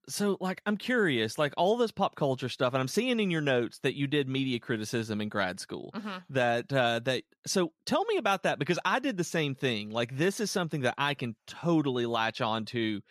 So like I'm curious, like all this pop culture stuff, and I'm seeing in your notes that you did media criticism in grad school. Mm-hmm. That uh that so tell me about that because I did the same thing. Like this is something that I can totally latch on to